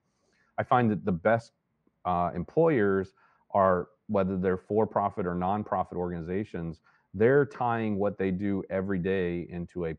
i find that the best uh, employers are whether they're for profit or nonprofit organizations they're tying what they do every day into a